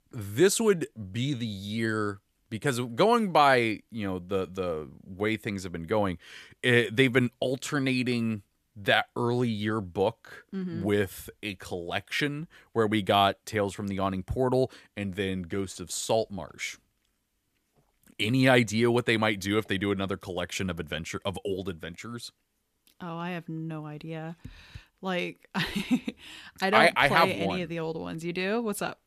this would be the year because going by you know the the way things have been going it, they've been alternating that early year book mm-hmm. with a collection where we got tales from the awning portal and then Ghost of Salt marsh. any idea what they might do if they do another collection of adventure of old adventures? Oh, I have no idea. Like I, I don't I, play I have any one. of the old ones you do. What's up?